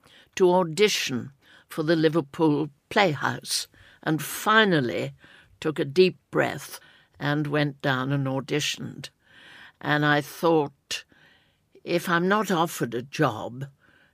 to audition for the Liverpool Playhouse and finally took a deep breath and went down and auditioned. And I thought, if I'm not offered a job,